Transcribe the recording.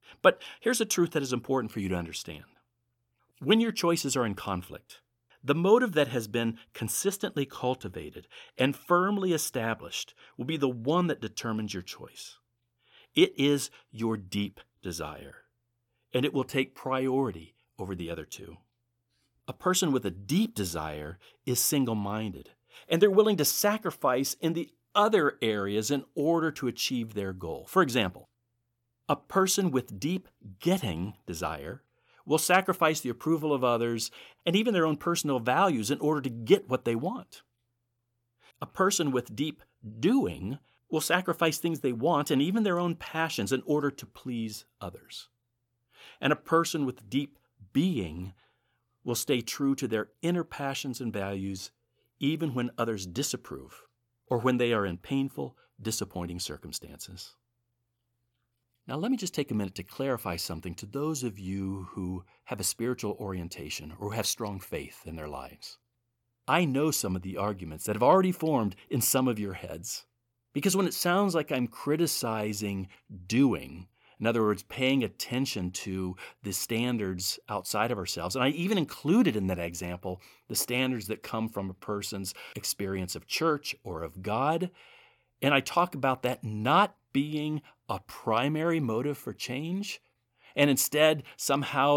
But here's a truth that is important for you to understand. When your choices are in conflict, the motive that has been consistently cultivated and firmly established will be the one that determines your choice. It is your deep desire, and it will take priority. Over the other two. A person with a deep desire is single minded and they're willing to sacrifice in the other areas in order to achieve their goal. For example, a person with deep getting desire will sacrifice the approval of others and even their own personal values in order to get what they want. A person with deep doing will sacrifice things they want and even their own passions in order to please others. And a person with deep being will stay true to their inner passions and values even when others disapprove or when they are in painful disappointing circumstances. now let me just take a minute to clarify something to those of you who have a spiritual orientation or have strong faith in their lives i know some of the arguments that have already formed in some of your heads because when it sounds like i'm criticizing doing. In other words, paying attention to the standards outside of ourselves. And I even included in that example the standards that come from a person's experience of church or of God. And I talk about that not being a primary motive for change, and instead, somehow,